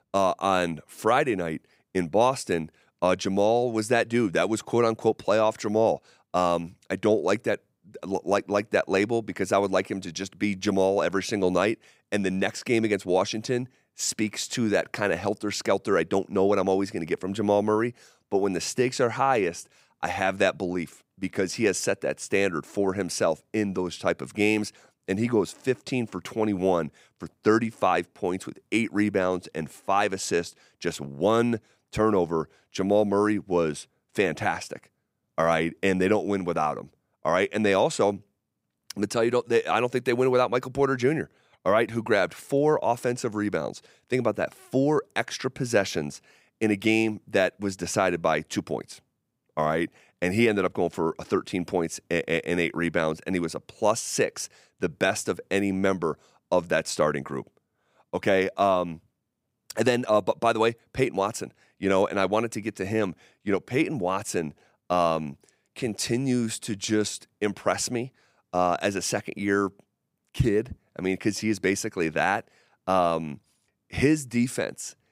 Uh, on Friday night in Boston, uh, Jamal was that dude. That was quote unquote playoff Jamal. Um, I don't like that, like like that label because I would like him to just be Jamal every single night. And the next game against Washington speaks to that kind of helter skelter. I don't know what I'm always going to get from Jamal Murray, but when the stakes are highest, I have that belief because he has set that standard for himself in those type of games. And he goes 15 for 21 for 35 points with eight rebounds and five assists, just one turnover. Jamal Murray was fantastic. All right. And they don't win without him. All right. And they also, I'm going to tell you, don't, they, I don't think they win without Michael Porter Jr., all right, who grabbed four offensive rebounds. Think about that four extra possessions in a game that was decided by two points. All right. And he ended up going for 13 points and eight rebounds, and he was a plus six, the best of any member of that starting group. Okay, um, and then, uh, but by the way, Peyton Watson, you know, and I wanted to get to him, you know, Peyton Watson um, continues to just impress me uh, as a second year kid. I mean, because he is basically that. Um, his defense,